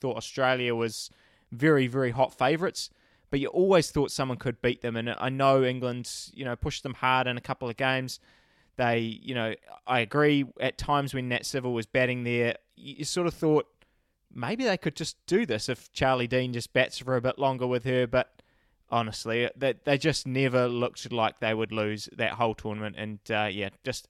Australia was very, very hot favourites, but you always thought someone could beat them. And I know England, you know, pushed them hard in a couple of games. They, you know, I agree at times when Nat Civil was batting there, you sort of thought maybe they could just do this if Charlie Dean just bats for a bit longer with her, but. Honestly, they, they just never looked like they would lose that whole tournament, and uh, yeah, just